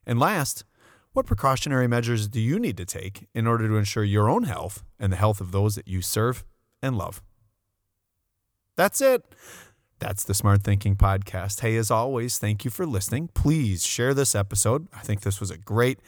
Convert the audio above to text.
And last, what precautionary measures do you need to take in order to ensure your own health and the health of those that you serve and love? That's it. That's the Smart Thinking Podcast. Hey, as always, thank you for listening. Please share this episode. I think this was a great